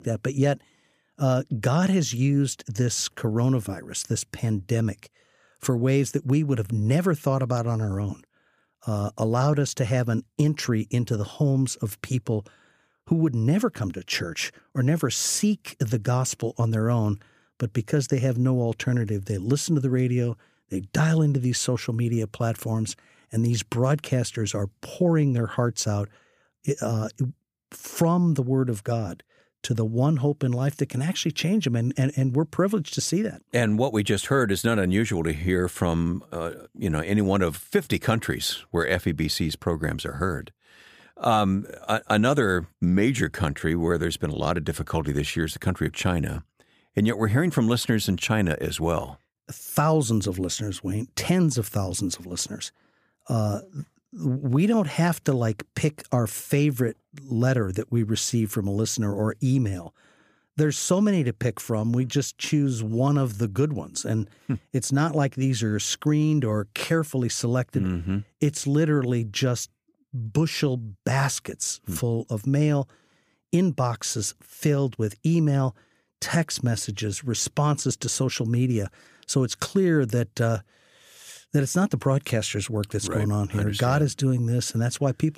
that. But yet, uh, God has used this coronavirus, this pandemic. For ways that we would have never thought about on our own, uh, allowed us to have an entry into the homes of people who would never come to church or never seek the gospel on their own, but because they have no alternative, they listen to the radio, they dial into these social media platforms, and these broadcasters are pouring their hearts out uh, from the Word of God to the one hope in life that can actually change them, and, and, and we're privileged to see that. And what we just heard is not unusual to hear from, uh, you know, any one of 50 countries where FEBC's programs are heard. Um, a, another major country where there's been a lot of difficulty this year is the country of China, and yet we're hearing from listeners in China as well. Thousands of listeners, Wayne, tens of thousands of listeners. Uh, we don't have to like pick our favorite letter that we receive from a listener or email there's so many to pick from we just choose one of the good ones and it's not like these are screened or carefully selected mm-hmm. it's literally just bushel baskets full of mail inboxes filled with email text messages responses to social media so it's clear that uh that it's not the broadcaster's work that's right. going on here. God is doing this, and that's why